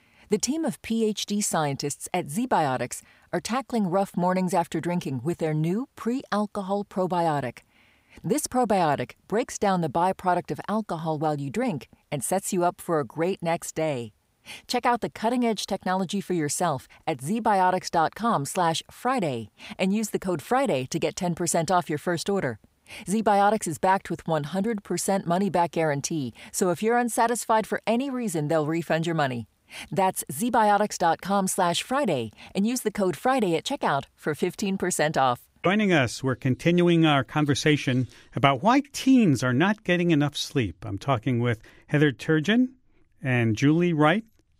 The team of PhD scientists at ZBiotics are tackling rough mornings after drinking with their new pre alcohol probiotic. This probiotic breaks down the byproduct of alcohol while you drink and sets you up for a great next day. Check out the cutting edge technology for yourself at zbiotics.com slash Friday and use the code Friday to get 10% off your first order. Zbiotics is backed with 100% money back guarantee, so if you're unsatisfied for any reason, they'll refund your money. That's zbiotics.com slash Friday and use the code Friday at checkout for 15% off. Joining us, we're continuing our conversation about why teens are not getting enough sleep. I'm talking with Heather Turgeon and Julie Wright.